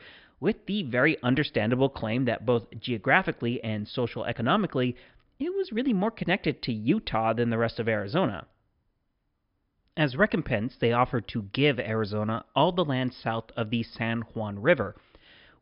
With the very understandable claim that both geographically and social economically, it was really more connected to Utah than the rest of Arizona. As recompense, they offered to give Arizona all the land south of the San Juan River,